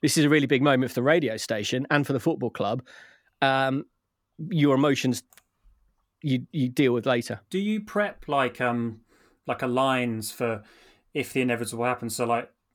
"This is a really big moment for the radio station and for the football club." Um, your emotions—you you deal with later. Do you prep like, um, like a lines for if the inevitable happens? So, like